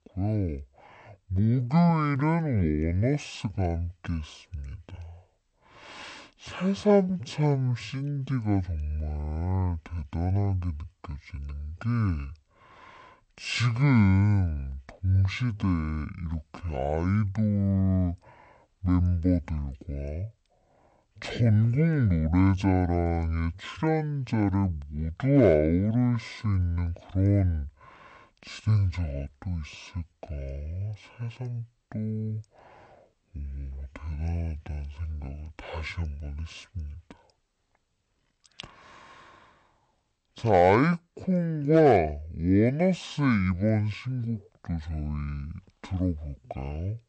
목요일은 원어스가 함께했습니다. 새삼 참 신디가 정말 대단하게 느껴지는 게 지금 동시대 에 이렇게 아이돌 멤버들과 전국 노래자랑의 출연자를 모두 아우를 수 있는 그런 진행자가 또 있을까? 새삼 또 대단하다는 생각을 다시 한번 했습니다. 자, 아이콘과 원어스의 이번 신곡도 저희 들어볼까요?